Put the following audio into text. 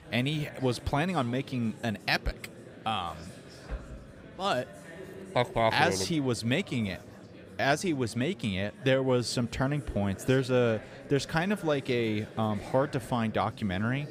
mm. and he was planning on making an epic. Um, but as he was making it, as he was making it, there was some turning points. There's a there's kind of like a um, hard to find documentary